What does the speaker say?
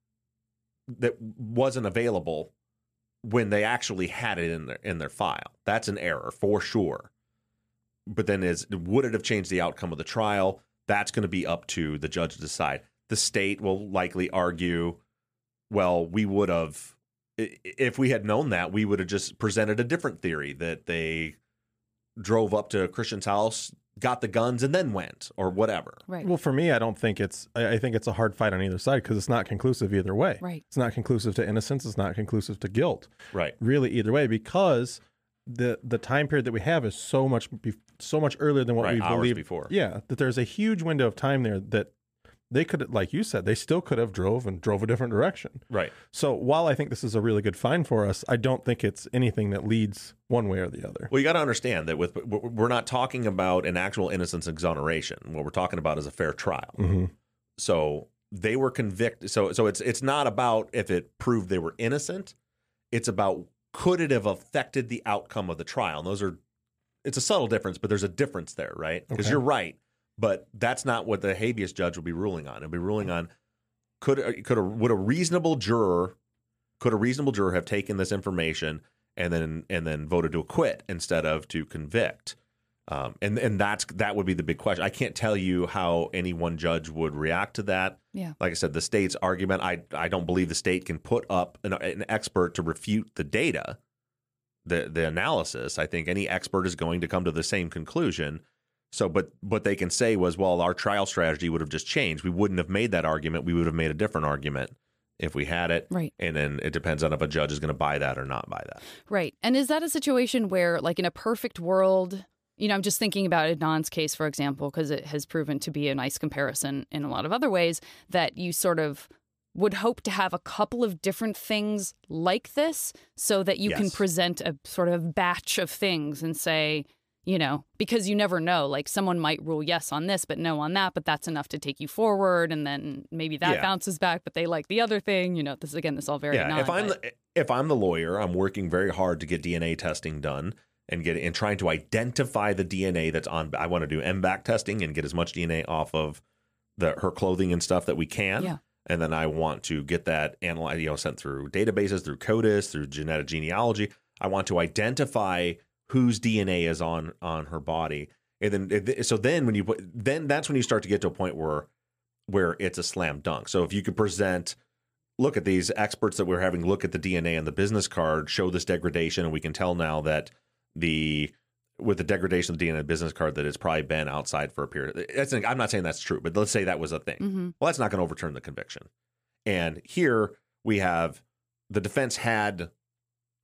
that wasn't available when they actually had it in their in their file. That's an error for sure. But then is would it have changed the outcome of the trial? That's going to be up to the judge to decide. The state will likely argue, "Well, we would have, if we had known that, we would have just presented a different theory that they drove up to Christian's house, got the guns, and then went, or whatever." Right. Well, for me, I don't think it's. I think it's a hard fight on either side because it's not conclusive either way. Right. It's not conclusive to innocence. It's not conclusive to guilt. Right. Really, either way, because the the time period that we have is so much be, so much earlier than what right, we hours believe before. Yeah, that there is a huge window of time there that. They could, like you said, they still could have drove and drove a different direction. Right. So while I think this is a really good find for us, I don't think it's anything that leads one way or the other. Well, you got to understand that with we're not talking about an actual innocence exoneration. What we're talking about is a fair trial. Mm-hmm. So they were convicted. So so it's it's not about if it proved they were innocent. It's about could it have affected the outcome of the trial? And those are, it's a subtle difference, but there's a difference there, right? Because okay. you're right. But that's not what the habeas judge would be ruling on. it would be ruling yeah. on could could a, would a reasonable juror could a reasonable juror have taken this information and then and then voted to acquit instead of to convict, um, and and that's that would be the big question. I can't tell you how any one judge would react to that. Yeah, like I said, the state's argument. I I don't believe the state can put up an, an expert to refute the data, the the analysis. I think any expert is going to come to the same conclusion. So, but what they can say was, well, our trial strategy would have just changed. We wouldn't have made that argument. We would have made a different argument if we had it. Right. And then it depends on if a judge is going to buy that or not buy that. Right. And is that a situation where, like, in a perfect world, you know, I'm just thinking about Adnan's case, for example, because it has proven to be a nice comparison in a lot of other ways that you sort of would hope to have a couple of different things like this so that you yes. can present a sort of batch of things and say, you know, because you never know. Like someone might rule yes on this, but no on that. But that's enough to take you forward, and then maybe that yeah. bounces back. But they like the other thing. You know, this is again. This all very yeah. If I'm but- the, if I'm the lawyer, I'm working very hard to get DNA testing done and get and trying to identify the DNA that's on. I want to do M back testing and get as much DNA off of the her clothing and stuff that we can. Yeah. And then I want to get that analyzed. You know, sent through databases, through CODIS, through genetic genealogy. I want to identify whose DNA is on on her body. And then so then when you then that's when you start to get to a point where where it's a slam dunk. So if you could present, look at these experts that we're having look at the DNA and the business card, show this degradation, and we can tell now that the with the degradation of the DNA and the business card that it's probably been outside for a period. Of, I'm not saying that's true, but let's say that was a thing. Mm-hmm. Well that's not going to overturn the conviction. And here we have the defense had